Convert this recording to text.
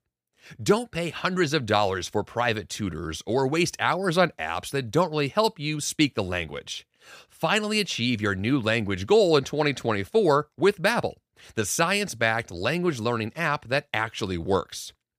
Don't pay hundreds of dollars for private tutors or waste hours on apps that don't really help you speak the language. Finally achieve your new language goal in 2024 with Babbel. The science-backed language learning app that actually works.